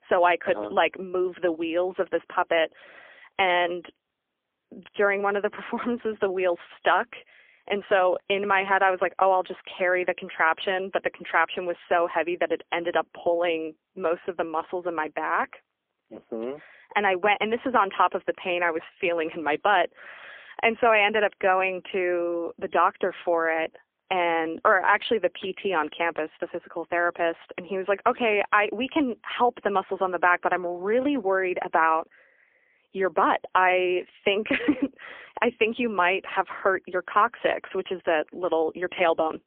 so I could uh-huh. like move the wheels of this puppet. And during one of the performances, the wheels stuck. And so in my head, I was like, oh, I'll just carry the contraption. But the contraption was so heavy that it ended up pulling most of the muscles in my back. Mm-hmm. And I went, and this is on top of the pain I was feeling in my butt. And so I ended up going to the doctor for it and or actually the pt on campus the physical therapist and he was like okay mm-hmm. i we can help the muscles on the back but i'm really worried about your butt i think i think you might have hurt your coccyx which is that little your tailbone